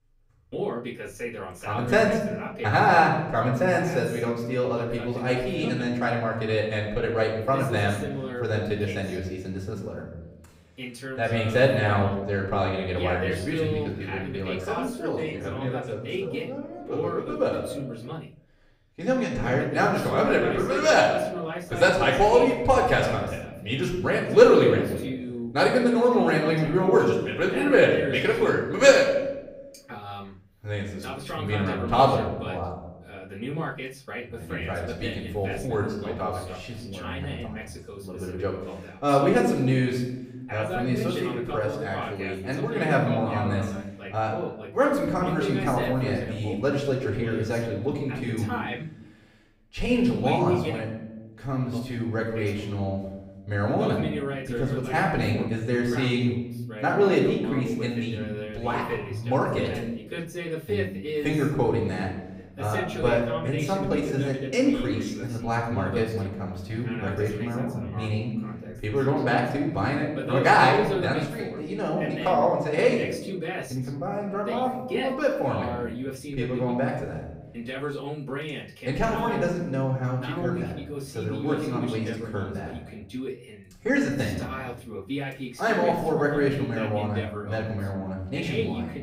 Common sense. Haha. Common sense says we don't steal other people's IP and then try to market it and put it right in front of them for them to just send you a cease and desist letter. That being said, now they're probably gonna get a wider distribution because people are gonna be like, seven stills. Do you have any of that seven stills? Can you know, I'm getting tired? Now I'm just going. Because that's high quality podcast content. Me just ramp literally rambling. Not even the normal rambling with real words, just make it up word. I think it's just from being around a toddler a lot, and I do try to speak in full words to my toddler because she's learning how to talk. It's a little bit of a joke. Uh, we had some news uh, from the Associated Press actually, and we're going to have more on this. Uh, we're having some controversy in California. The legislature here is actually looking to change laws when it comes to recreational marijuana, because what's happening is they're seeing not really a decrease in the black market. I Finger quoting that, uh, but in some places, an increase in the black market when it comes to recreational marijuana, meaning people are going back to buying it from a guy down the street that you know and you call and say, hey, can you come by and drop off a little bit for me? People are going back to that. And California doesn't know how to curb that. So they're working on ways to curb that. Here's the thing I am all for recreational marijuana, medical marijuana, nationwide,